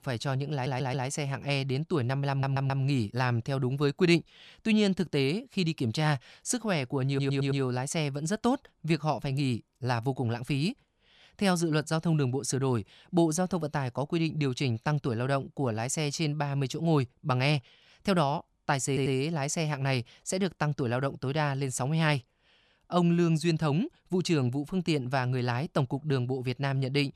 phải cho những lái xe hạng E đến tuổi 55 nghỉ làm theo đúng với quy định. Tuy nhiên thực tế khi đi kiểm tra, sức khỏe của nhiều lái xe vẫn rất tốt, việc họ phải nghỉ là vô cùng lãng phí. Theo dự luật giao thông đường bộ sửa đổi, Bộ Giao thông Vận tải có quy định điều chỉnh tăng tuổi lao động của lái xe trên 30 chỗ ngồi bằng E. Theo đó, tài xế lái xe hạng này sẽ được tăng tuổi lao động tối đa lên 62. Ông Lương Duyên Thống, vụ trưởng vụ phương tiện và người lái Tổng cục Đường bộ Việt Nam nhận định,